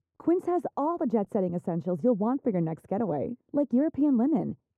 Quince has all the jet setting essentials you'll want for your next getaway, like European linen,